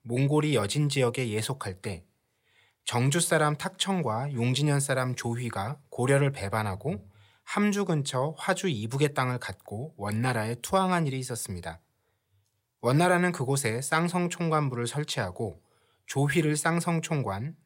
몽골이 여진 지역에 예속할 때 정주사람 탁청과 용진현사람 조휘가 고려를 배반하고 함주 근처 화주 이북의 땅을 갖고 원나라에 투항한 일이 있었습니다. 원나라는 그곳에 쌍성총관부를 설치하고 조휘를 쌍성총관,